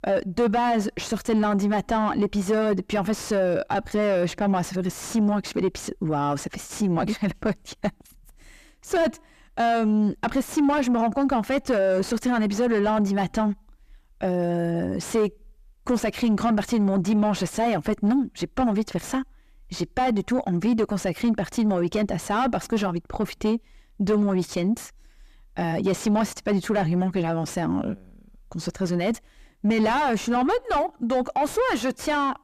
de base, je sortais le lundi matin l'épisode. Puis en fait, euh, après, euh, je ne sais pas moi, ça fait six mois que je fais l'épisode. Waouh, ça fait six mois que je fais le podcast. Soit. Euh, après six mois, je me rends compte qu'en fait, euh, sortir un épisode le lundi matin, euh, c'est consacrer une grande partie de mon dimanche à ça. Et en fait, non, j'ai pas envie de faire ça. J'ai pas du tout envie de consacrer une partie de mon week-end à ça parce que j'ai envie de profiter de mon week-end. Il euh, y a six mois, c'était pas du tout l'argument que j'avais avancé, hein, qu'on soit très honnête. Mais là, je suis là en mode non. Donc, en soi, je tiens